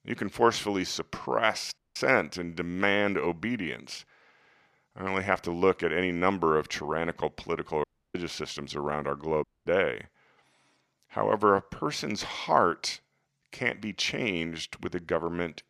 you can forcefully suppress dissent and demand obedience. I only have to look at any number of tyrannical political religious systems around our globe today. However, a person's heart can't be changed with a government